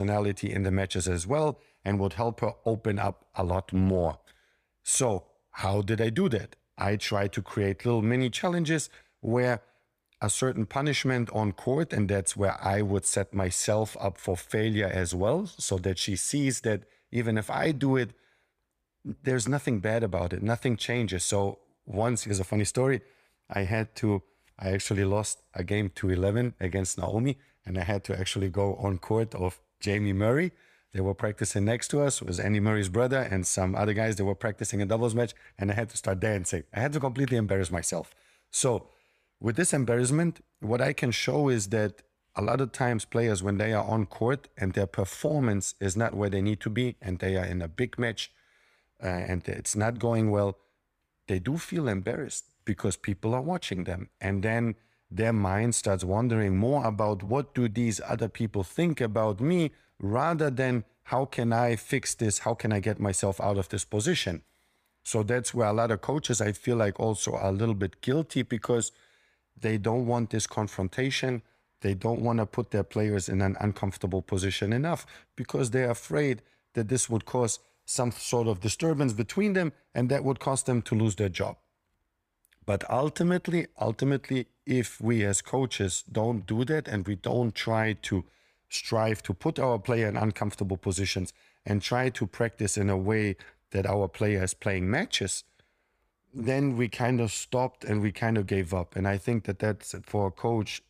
in the matches as well and would help her open up a lot more. So, how did I do that? I tried to create little mini challenges where a certain punishment on court, and that's where I would set myself up for failure as well, so that she sees that even if I do it, there's nothing bad about it, nothing changes. So, once, here's a funny story, I had to. I actually lost a game to eleven against Naomi and I had to actually go on court of Jamie Murray. They were practicing next to us it was Andy Murray's brother and some other guys. They were practicing a doubles match and I had to start dancing. I had to completely embarrass myself. So with this embarrassment, what I can show is that a lot of times players when they are on court and their performance is not where they need to be, and they are in a big match uh, and it's not going well, they do feel embarrassed. Because people are watching them. And then their mind starts wondering more about what do these other people think about me rather than how can I fix this? How can I get myself out of this position? So that's where a lot of coaches, I feel like, also are a little bit guilty because they don't want this confrontation. They don't want to put their players in an uncomfortable position enough because they're afraid that this would cause some sort of disturbance between them and that would cause them to lose their job but ultimately ultimately if we as coaches don't do that and we don't try to strive to put our player in uncomfortable positions and try to practice in a way that our player is playing matches then we kind of stopped and we kind of gave up and i think that that's for a coach